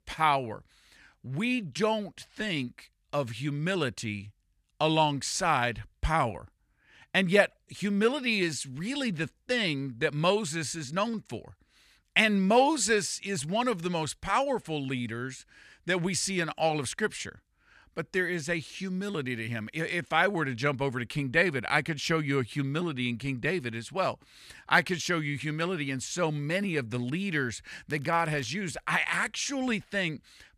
power, we don't think of humility alongside power. And yet humility is really the thing that Moses is known for. And Moses is one of the most powerful leaders that we see in all of scripture. But there is a humility to him. If I were to jump over to King David, I could show you a humility in King David as well. I could show you humility in so many of the leaders that God has used. I actually think